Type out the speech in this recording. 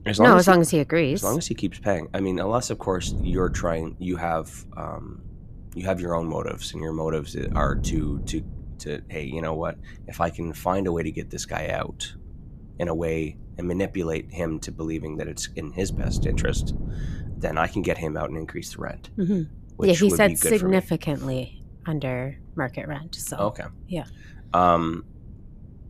as long no, as, as he, long as he agrees. As long as he keeps paying. I mean, unless of course you're trying. You have. Um, you have your own motives, and your motives are to to to. Hey, you know what? If I can find a way to get this guy out, in a way and manipulate him to believing that it's in his best interest. Then I can get him out and increase the rent. Mm-hmm. Which yeah, he would said be good significantly under market rent. So, okay. Yeah. Um,